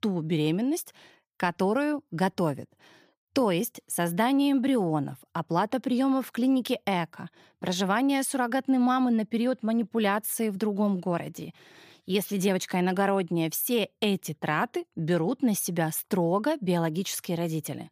ту беременность, которую готовят. То есть создание эмбрионов, оплата приема в клинике ЭКО, проживание суррогатной мамы на период манипуляции в другом городе. Если девочка иногородняя, все эти траты берут на себя строго биологические родители.